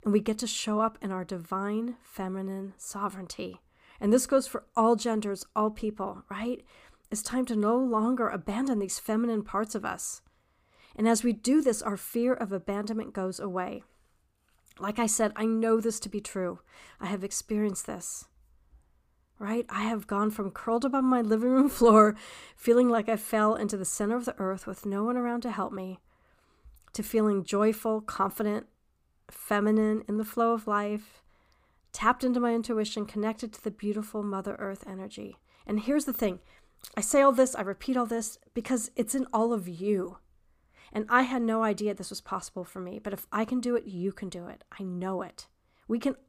and we get to show up in our divine feminine sovereignty. And this goes for all genders, all people, right? It's time to no longer abandon these feminine parts of us. And as we do this, our fear of abandonment goes away. Like I said, I know this to be true, I have experienced this right i have gone from curled up on my living room floor feeling like i fell into the center of the earth with no one around to help me to feeling joyful confident feminine in the flow of life tapped into my intuition connected to the beautiful mother earth energy and here's the thing i say all this i repeat all this because it's in all of you and i had no idea this was possible for me but if i can do it you can do it i know it we can